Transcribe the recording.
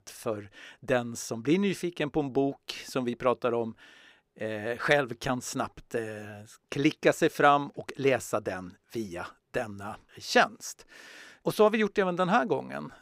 för den som blir nyfiken på en bok som vi pratar om Eh, själv kan snabbt eh, klicka sig fram och läsa den via denna tjänst. Och så har vi gjort det även den här gången.